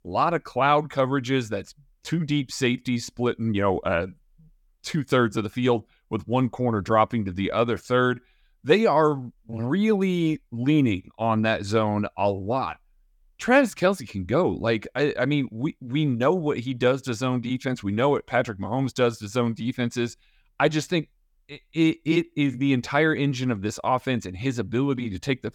a lot of cloud coverages. That's two deep safety splitting, you know, uh two-thirds of the field with one corner dropping to the other third. They are really leaning on that zone a lot. Travis Kelsey can go. Like I, I mean, we we know what he does to zone defense. We know what Patrick Mahomes does to zone defenses. I just think it it, it is the entire engine of this offense, and his ability to take the